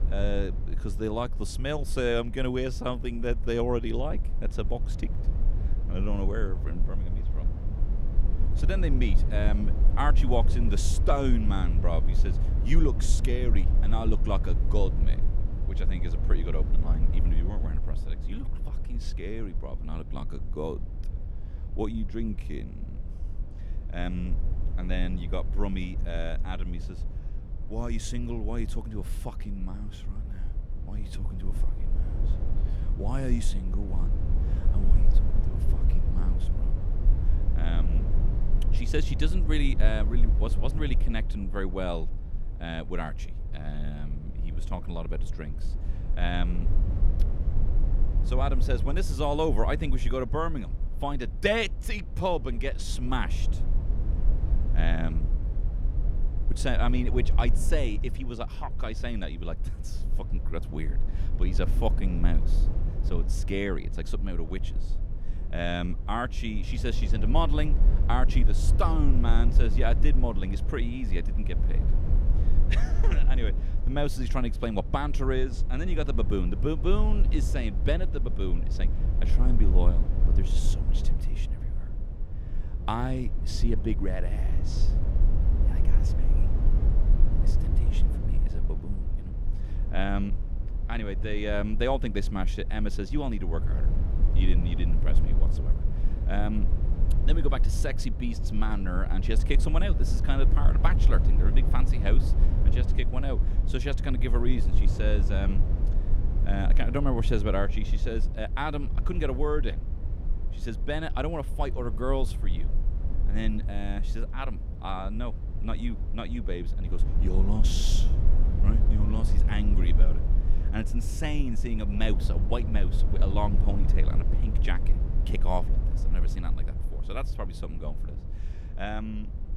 because they like the smell. So I'm gonna wear something that they already like. That's a box ticked." And I don't know where in Birmingham he's from. So then they meet. Um, Archie walks in. The Stone Man, bruv. He says, "You look scary, and I look like a god, mate." Which I think is a pretty good opening line, even if you weren't wearing a prosthetics. You look fucking scary, bruv, and I look like a god. What are you drinking? Um. And then you got Brummy uh, Adam, he says, "Why are you single? why are you talking to a fucking mouse right now? Why are you talking to a fucking mouse? Why are you single one? And why are you talking to a fucking mouse, bro?" Um, she says she't does really, uh, really was, wasn't really connecting very well uh, with Archie. Um, he was talking a lot about his drinks. Um, so Adam says, "When this is all over, I think we should go to Birmingham, find a dirty pub and get smashed." Um, which said, I mean, which I'd say, if he was a hot guy saying that, you'd be like, "That's fucking, that's weird." But he's a fucking mouse, so it's scary. It's like something out of witches. Um, Archie, she says she's into modeling. Archie, the stone man, says, "Yeah, I did modeling. It's pretty easy. I didn't get paid." anyway, the mouse is he's trying to explain what banter is, and then you got the baboon. The baboon is saying, Bennett the baboon is saying, "I try and be loyal, but there's just so much temptation everywhere." I see a big red ass, and I got a It's temptation for me as a baboon, you know. Um, anyway, they—they um, they all think they smashed it. Emma says, "You all need to work harder. You didn't—you didn't impress me whatsoever." Um, then we go back to Sexy Beast's Manor, and she has to kick someone out. This is kind of part of the bachelor thing. They're a big fancy house, and she has to kick one out. So she has to kind of give a reason. She says, um, uh, "I can't—I don't remember what she says about Archie." She says, uh, "Adam, I couldn't get a word in." She says, "Bennett, I don't want to fight other girls for you." And then uh, she says, "Adam, uh, no, not you, not you, babes." And he goes, "Your loss." Right? Your loss. He's angry about it, and it's insane seeing a mouse, a white mouse with a long ponytail and a pink jacket, kick off like this. I've never seen anything like that before. So that's probably something going for this. Um,